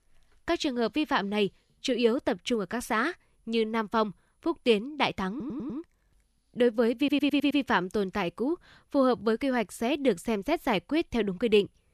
Các trường hợp vi phạm này chủ yếu tập trung ở các xã như Nam Phong, Phúc Tiến, Đại Thắng. Đối với vi phạm tồn tại cũ, phù hợp với quy hoạch sẽ được xem xét giải quyết theo đúng quy định.